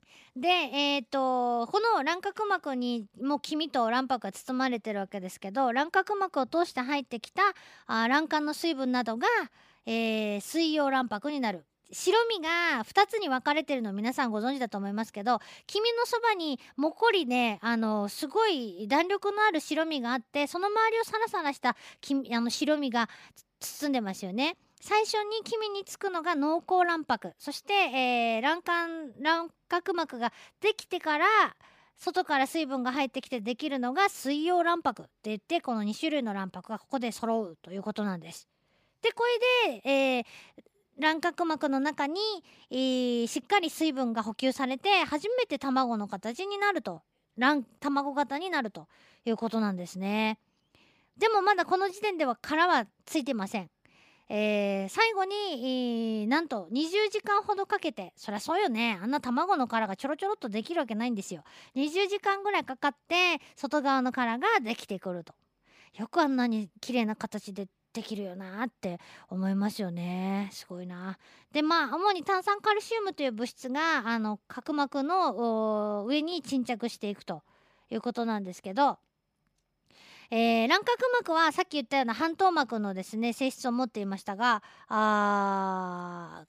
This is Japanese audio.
でえー、とこの卵殻膜にもう黄身と卵白が包まれてるわけですけど卵殻膜を通して入ってきたあ卵管の水分などが、えー、水溶卵白になる白身が2つに分かれてるのを皆さんご存知だと思いますけど黄身のそばにもこりね、あのー、すごい弾力のある白身があってその周りをサラサラした黄あの白身が包んでますよね。最初に黄身につくのが濃厚卵白。そして、えー、卵管、卵角膜ができてから、外から水分が入ってきてできるのが水溶卵白って言って、この2種類の卵白がここで揃うということなんです。で、これで、えー、卵角膜の中に、えー、しっかり水分が補給されて、初めて卵の形になると卵、卵型になるということなんですね。でもまだこの時点では殻はついてません。えー、最後に、えー、なんと20時間ほどかけてそりゃそうよねあんな卵の殻がちょろちょろっとできるわけないんですよ20時間ぐらいかかって外側の殻ができてくるとよくあんなに綺麗な形でできるよなって思いますよねすごいなでまあ主に炭酸カルシウムという物質が角膜の上に沈着していくということなんですけど卵、え、殻、ー、膜はさっき言ったような半透膜のですね性質を持っていましたがあ